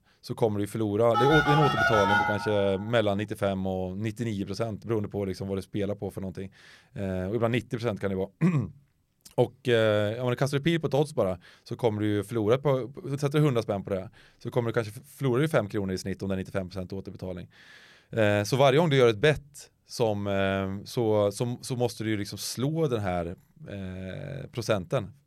så kommer du förlora. Det är en återbetalning på kanske mellan 95 och 99% beroende på liksom vad du spelar på för någonting. Och ibland 90% kan det vara. och ja, om du kastar du pil på ett odds bara så kommer du förlora, på, sätter du 100 spänn på det så kommer du kanske förlora 5 kronor i snitt om det är 95% återbetalning. Så varje gång du gör ett bett som, så, så, så måste du ju liksom slå den här eh, procenten.